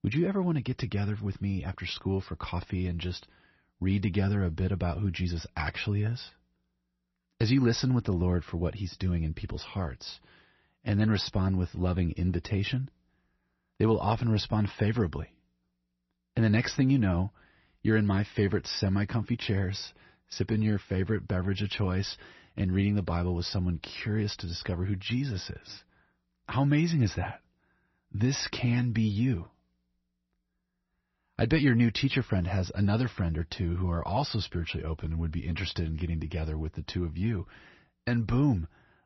would you ever want to get together with me after school for coffee and just read together a bit about who Jesus actually is? As you listen with the Lord for what he's doing in people's hearts and then respond with loving invitation, they will often respond favorably. And the next thing you know, you're in my favorite semi comfy chairs. Sipping your favorite beverage of choice and reading the Bible with someone curious to discover who Jesus is. How amazing is that? This can be you. I'd bet your new teacher friend has another friend or two who are also spiritually open and would be interested in getting together with the two of you. And boom,